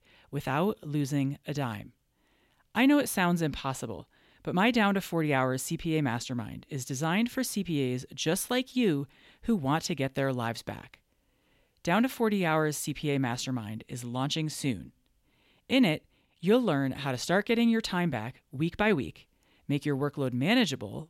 without losing a dime? I know it sounds impossible. But my Down to 40 hours CPA mastermind is designed for CPAs just like you who want to get their lives back. Down to 40 hours CPA mastermind is launching soon. In it, you'll learn how to start getting your time back week by week, make your workload manageable